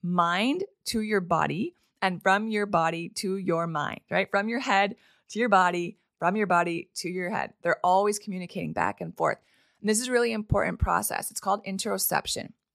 mind to your body and from your body to your mind right from your head to your body from your body to your head they're always communicating back and forth and this is a really important process it's called interoception